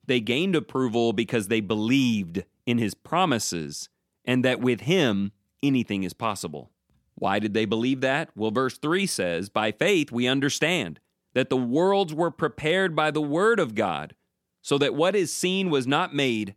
They gained approval because they believed in his promises and that with him, anything is possible. Why did they believe that? Well, verse three says, "By faith, we understand that the worlds were prepared by the Word of God, so that what is seen was not made